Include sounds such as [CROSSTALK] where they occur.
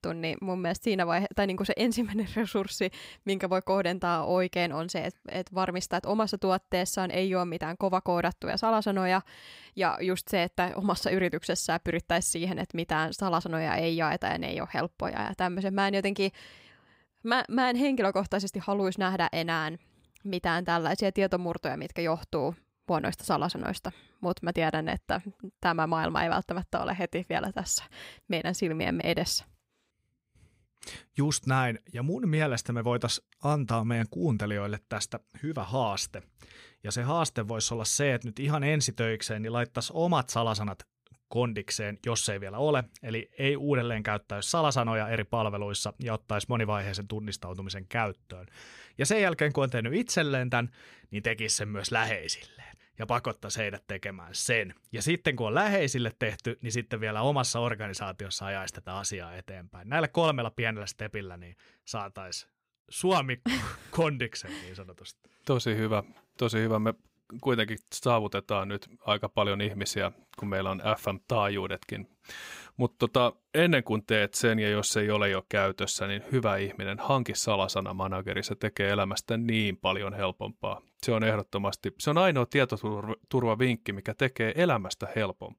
niin mun mielestä siinä vaihe- tai niin kuin se ensimmäinen resurssi, minkä voi kohdentaa oikein, on se, että varmistaa, että omassa tuotteessaan ei ole mitään kovakoodattuja salasanoja. Ja just se, että omassa yrityksessä pyrittäisiin siihen, että mitään salasanoja ei jaeta ja ne ei ole helppoja. Ja mä, en jotenkin, mä, mä en henkilökohtaisesti haluaisi nähdä enää mitään tällaisia tietomurtoja, mitkä johtuu huonoista salasanoista, mutta mä tiedän, että tämä maailma ei välttämättä ole heti vielä tässä meidän silmiemme edessä. Just näin. Ja mun mielestä me voitaisiin antaa meidän kuuntelijoille tästä hyvä haaste. Ja se haaste voisi olla se, että nyt ihan ensitöikseen niin laittaisi omat salasanat kondikseen, jos se ei vielä ole. Eli ei uudelleen käyttäisi salasanoja eri palveluissa ja ottaisi monivaiheisen tunnistautumisen käyttöön. Ja sen jälkeen, kun on tehnyt itselleen tämän, niin tekisi sen myös läheisilleen. Ja pakottaisi heidät tekemään sen. Ja sitten kun on läheisille tehty, niin sitten vielä omassa organisaatiossa ajaisi tätä asiaa eteenpäin. Näillä kolmella pienellä stepillä niin saataisiin Suomi [COUGHS] kondiksen niin sanotusti. Tosi hyvä, tosi hyvä. Me kuitenkin saavutetaan nyt aika paljon ihmisiä, kun meillä on FM-taajuudetkin. Mutta tota, ennen kuin teet sen ja jos se ei ole jo käytössä, niin hyvä ihminen, hanki salasana managerissa, tekee elämästä niin paljon helpompaa. Se on ehdottomasti, se on ainoa vinkki mikä tekee elämästä